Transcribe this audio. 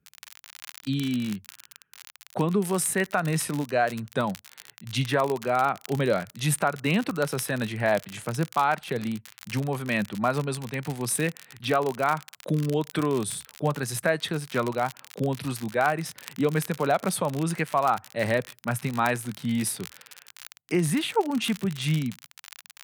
E quando você tá nesse lugar, então, de dialogar, ou melhor, de estar dentro dessa cena de rap, de fazer parte ali de um movimento, mas ao mesmo tempo você dialogar com outros. com outras estéticas, dialogar com outros lugares, e ao mesmo tempo olhar pra sua música e falar, ah, é rap, mas tem mais do que isso. Existe algum tipo de